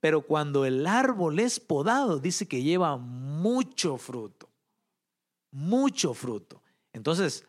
pero cuando el árbol es podado, dice que lleva mucho fruto. Mucho fruto. Entonces,